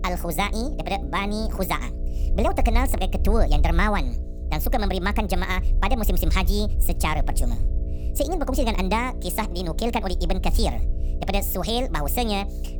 Al-Khuzai daripada Bani Khuza'ah. Beliau terkenal sebagai ketua yang dermawan dan suka memberi makan jemaah pada musim-musim haji secara percuma. Saya ingin berkongsi dengan anda kisah dinukilkan oleh Ibn Kathir daripada Suhail bahawasanya